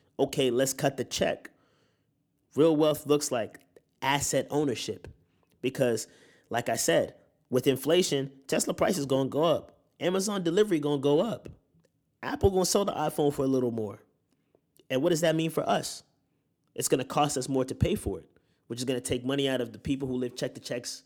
okay let's cut the check real wealth looks like asset ownership because like i said with inflation tesla price is going to go up amazon delivery going to go up apple going to sell the iphone for a little more and what does that mean for us it's going to cost us more to pay for it which is going to take money out of the people who live check the checks